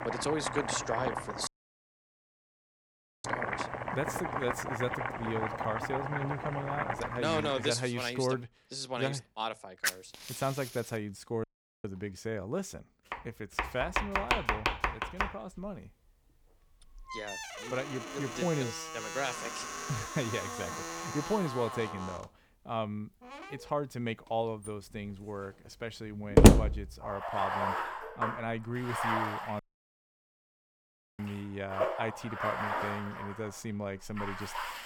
but it's always good to strive for the stars that's the that's is that the, the old car salesman in you coming out is that how you scored this is one of the modify cars it sounds like that's how you'd score the big sale listen if it's fast and reliable it's going to cost money yeah you but your, really your point is demographic yeah exactly your point is well taken though um, it's hard to make all of those things work especially when budgets are a problem um, and i agree with you on the uh, it department thing and it does seem like somebody just